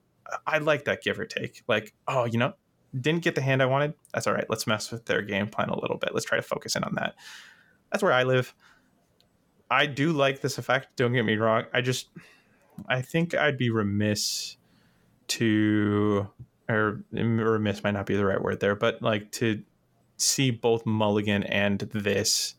I like that give or take. Like, oh, you know, didn't get the hand I wanted. That's all right. Let's mess with their game plan a little bit. Let's try to focus in on that. That's where I live. I do like this effect. Don't get me wrong. I just I think I'd be remiss to or, miss might not be the right word there, but like to see both Mulligan and this